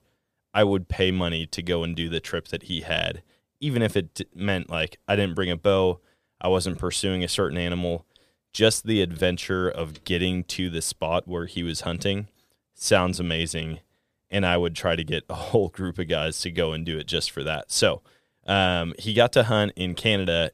i would pay money to go and do the trip that he had even if it meant like i didn't bring a bow i wasn't pursuing a certain animal just the adventure of getting to the spot where he was hunting sounds amazing and i would try to get a whole group of guys to go and do it just for that so um, he got to hunt in canada